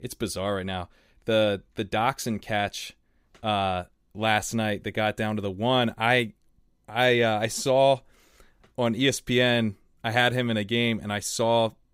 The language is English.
it's bizarre right now. the The Dachshund catch uh, last night that got down to the one. I I uh, I saw on ESPN. I had him in a game and I saw